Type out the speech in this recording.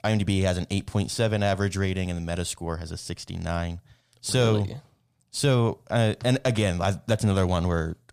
Uh, IMDb has an 8.7 average rating, and the MetaScore has a 69. Really? So, so uh, and again, that's another one where